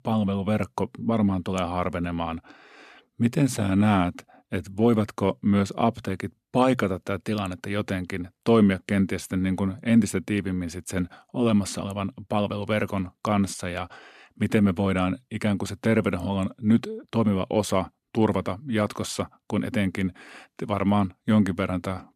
palveluverkko varmaan tulee harvenemaan. Miten sä näet, että voivatko myös apteekit paikata tätä tilannetta jotenkin, toimia kenties sitten niin kuin entistä tiivimmin sitten sen olemassa olevan palveluverkon kanssa ja miten me voidaan ikään kuin se terveydenhuollon nyt toimiva osa turvata jatkossa, kun etenkin varmaan jonkin verran